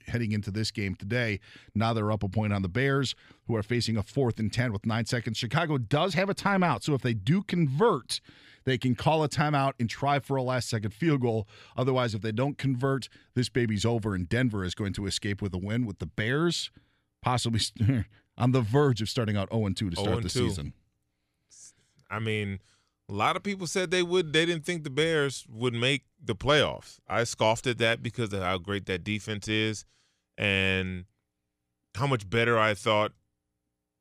heading into this game today now they're up a point on the bears who are facing a fourth and 10 with 9 seconds chicago does have a timeout so if they do convert they can call a timeout and try for a last second field goal otherwise if they don't convert this baby's over and denver is going to escape with a win with the bears possibly on the verge of starting out 0 and 2 to start 0-2. the season i mean a lot of people said they would, they didn't think the Bears would make the playoffs. I scoffed at that because of how great that defense is and how much better I thought